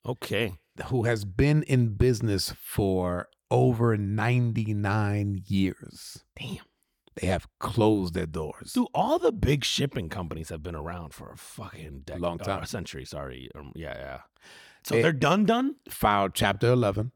Okay. Who has been in business for over 99 years. Damn. They have closed their doors. Do all the big shipping companies have been around for a fucking decade. Long time. A century, sorry. Um, yeah, yeah. So they they're done, done? Filed Chapter 11.